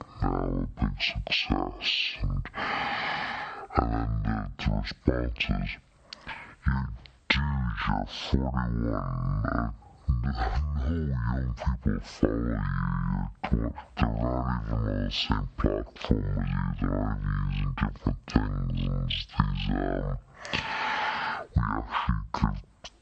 Now I'm a big success, and and then the, the response is, you're, dude, you're 41. No, no young people follow you. You're, they're not even on the same platform as you. They're not even using different things. And these, um, we actually could,